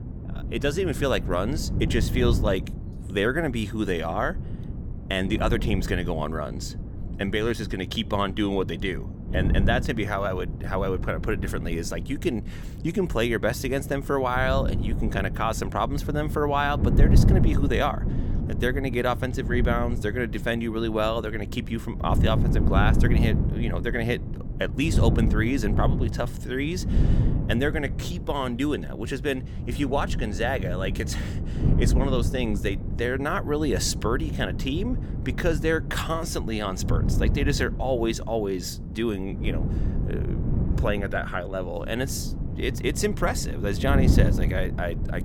uh, it doesn't even feel like runs. It just feels like they're going to be who they are and the other team's going to go on runs and Baylor's is going to keep on doing what they do. And and that's maybe how I would how I would put I'd put it differently is like you can you can play your best against them for a while and you can kind of cause some problems for them for a while, but they're just going to be who they are. That they're going to get offensive rebounds. They're going to defend you really well. They're going to keep you from off the offensive glass. They're going to hit, you know, they're going to hit at least open threes and probably tough threes. And they're going to keep on doing that, which has been, if you watch Gonzaga, like it's, it's one of those things. They they're not really a spurty kind of team because they're constantly on spurts. Like they just are always, always doing, you know, uh, playing at that high level, and it's it's it's impressive. As Johnny says, like I I I